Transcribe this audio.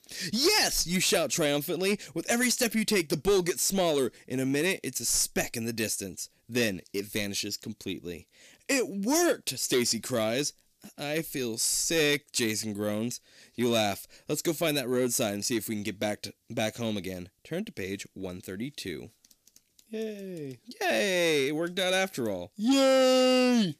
yes you shout triumphantly with every step you take the bull gets smaller in a minute it's a speck in the distance then it vanishes completely it worked stacy cries i feel sick jason groans you laugh let's go find that roadside and see if we can get back to, back home again turn to page 132 yay yay it worked out after all yay